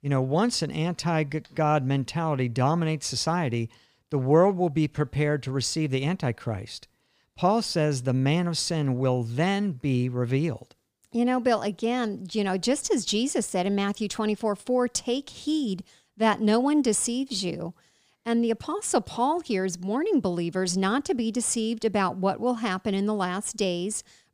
You know, once an anti God mentality dominates society, the world will be prepared to receive the Antichrist. Paul says the man of sin will then be revealed. You know, Bill, again, you know, just as Jesus said in Matthew 24, 4, take heed that no one deceives you. And the Apostle Paul here is warning believers not to be deceived about what will happen in the last days